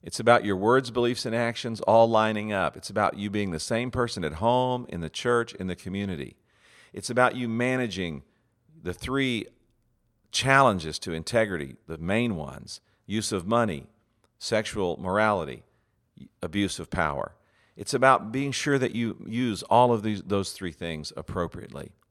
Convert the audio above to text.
It's about your words, beliefs, and actions all lining up. It's about you being the same person at home, in the church, in the community. It's about you managing the three challenges to integrity, the main ones use of money, sexual morality, abuse of power. It's about being sure that you use all of these, those three things appropriately.